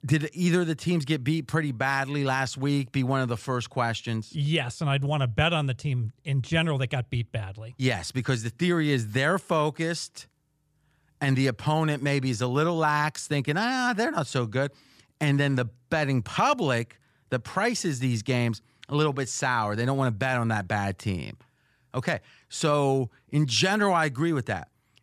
did either of the teams get beat pretty badly last week be one of the first questions yes and i'd want to bet on the team in general that got beat badly yes because the theory is they're focused and the opponent maybe is a little lax thinking ah they're not so good and then the betting public the prices these games a little bit sour they don't want to bet on that bad team okay so in general i agree with that